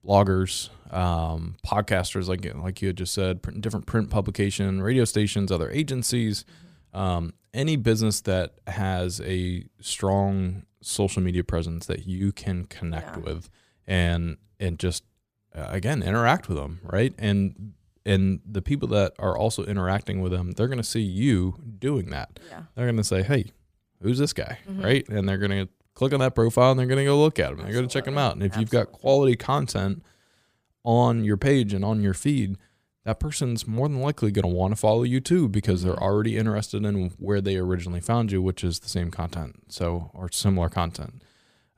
bloggers, um, podcasters, like like you had just said, print, different print publication, radio stations, other agencies, um, any business that has a strong social media presence that you can connect yeah. with, and and just uh, again interact with them, right and and the people that are also interacting with them they're going to see you doing that yeah. they're going to say hey who's this guy mm-hmm. right and they're going to click on that profile and they're going to go look at him. they're going to check them out and if Absolutely. you've got quality content on your page and on your feed that person's more than likely going to want to follow you too because they're already interested in where they originally found you which is the same content so or similar content